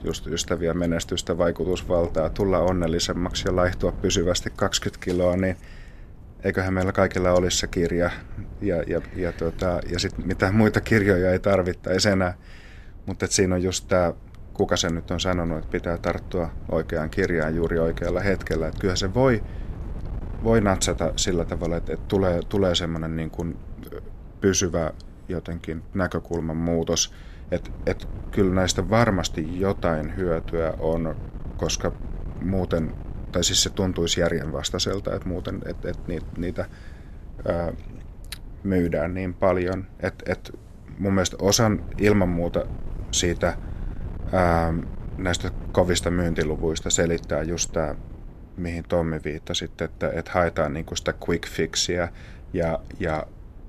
just ystäviä, menestystä, vaikutusvaltaa, tulla onnellisemmaksi ja laihtua pysyvästi 20 kiloa, niin eiköhän meillä kaikilla olisi se kirja. Ja, ja, ja, tuota, ja sitten mitä muita kirjoja ei tarvittaisi enää. Mutta et siinä on just tämä, kuka sen nyt on sanonut, että pitää tarttua oikeaan kirjaan juuri oikealla hetkellä. Et kyllähän se voi, voi natsata sillä tavalla, että tulee, tulee semmoinen niin pysyvä jotenkin näkökulman muutos, että et kyllä näistä varmasti jotain hyötyä on, koska muuten, tai siis se tuntuisi järjenvastaiselta, että muuten et, et niitä, niitä ää, myydään niin paljon. Et, et mun mielestä osan ilman muuta siitä, ää, näistä kovista myyntiluvuista selittää just tämä, mihin Tommi viittasi, että et haetaan niinku sitä quick fixiä ja, ja